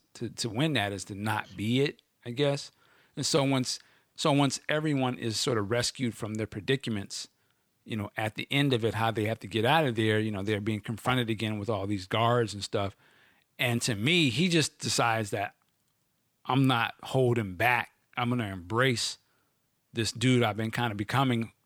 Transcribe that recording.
to to win that is to not be it, I guess. And so once so once everyone is sort of rescued from their predicaments, you know, at the end of it, how they have to get out of there, you know, they're being confronted again with all these guards and stuff. And to me, he just decides that I'm not holding back. I'm gonna embrace this dude I've been kind of becoming